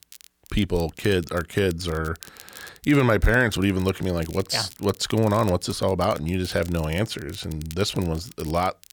people, kids, our kids or even my parents would even look at me like, what's, yeah. what's going on? What's this all about? And you just have no answers. And this one was a lot